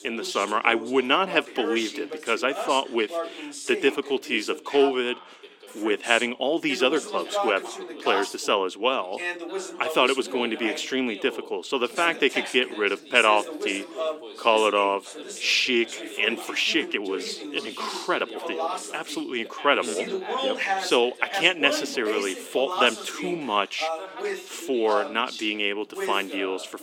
in the summer, I would not have believed it because I thought with the difficulties of COVID, with having all these other clubs who have players to sell as well, I thought it was going to be extremely difficult. So the fact they could get rid of Pedotti, Kolodov, Chic, and for Chic, it was an incredible deal. Absolutely incredible. Mm-hmm. Yep. So I can't necessarily fault them too much for not being able to find deals for